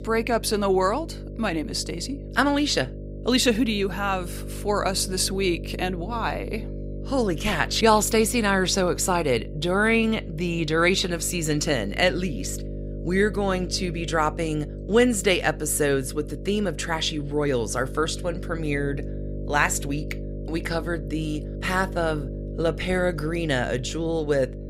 breakups in the world. My name is Stacy. I'm Alicia. Alicia, who do you have for us this week and why? Holy catch. Y'all, Stacy and I are so excited. During the duration of season 10, at least, we're going to be dropping Wednesday episodes with the theme of Trashy Royals. Our first one premiered last week. We covered the path of La Peregrina, a jewel with